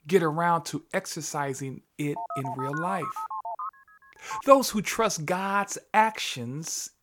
get around to exercising it in real life. Those who trust God's actions